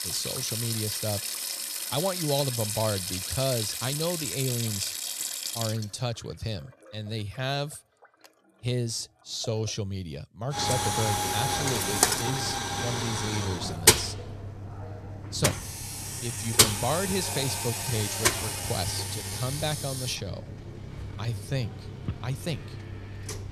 His social media stuff. I want you all to bombard because I know the aliens are in touch with him and they have his social media. Mark Zuckerberg absolutely is one of these leaders in this. So, if you bombard his Facebook page with requests to come back on the show, I think, I think